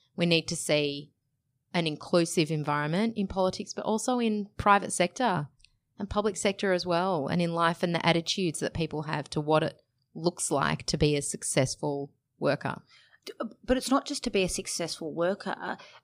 We need to see an inclusive environment in politics but also in private sector and public sector as well and in life and the attitudes that people have to what it looks like to be a successful worker. But it's not just to be a successful worker.